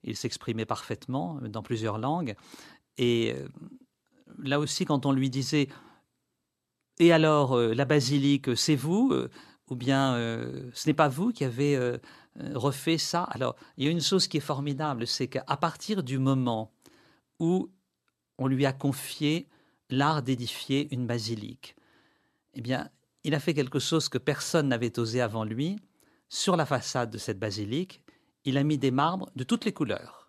s'exprimait parfaitement dans plusieurs langues. Et là aussi, quand on lui disait, Et alors, la basilique, c'est vous Ou bien, ce n'est pas vous qui avez refait ça Alors, il y a une chose qui est formidable, c'est qu'à partir du moment où on lui a confié l'art d'édifier une basilique, eh bien, il a fait quelque chose que personne n'avait osé avant lui. Sur la façade de cette basilique, il a mis des marbres de toutes les couleurs.